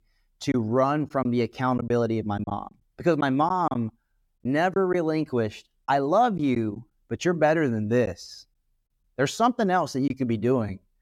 to run from the accountability of my mom because my mom never relinquished. I love you, but you're better than this. There's something else that you could be doing.